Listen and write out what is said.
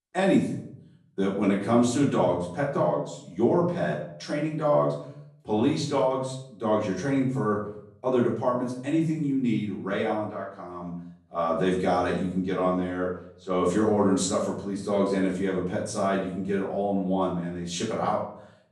Anything that when it comes to dogs, pet dogs, your pet training dogs, police dogs, dogs you're training for. Other departments, anything you need, rayallen.com. Uh, they've got it. You can get on there. So if you're ordering stuff for police dogs and if you have a pet side, you can get it all in one, man. They ship it out.